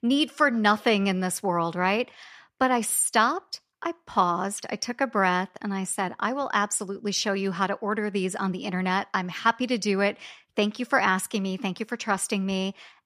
need for nothing in this world, right? But I stopped, I paused, I took a breath, and I said, I will absolutely show you how to order these on the internet. I'm happy to do it. Thank you for asking me. Thank you for trusting me.